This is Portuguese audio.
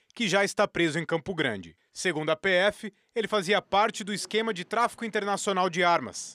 Que já está preso em Campo Grande. Segundo a PF, ele fazia parte do esquema de tráfico internacional de armas.